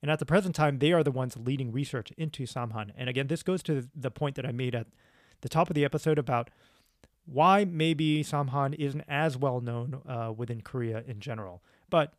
And at the present time, they are the ones leading research into Samhan. And again, this goes to the point that I made at the top of the episode about why maybe Samhan isn't as well known uh, within Korea in general. But,